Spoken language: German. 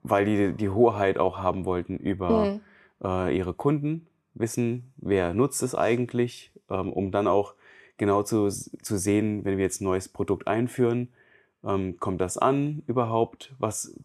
weil die die Hoheit auch haben wollten, über mhm. äh, ihre Kunden wissen, wer nutzt es eigentlich, ähm, um dann auch genau zu, zu sehen, wenn wir jetzt ein neues Produkt einführen, ähm, kommt das an überhaupt? Was